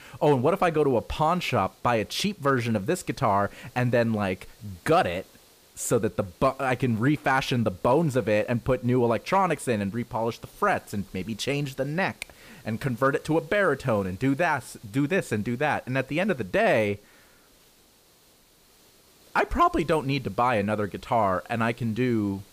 Oh, and what if I go to a pawn shop, buy a cheap version of this guitar, and then like gut it so that the bu- i can refashion the bones of it and put new electronics in and repolish the frets and maybe change the neck and convert it to a baritone and do this do this and do that and at the end of the day i probably don't need to buy another guitar and i can do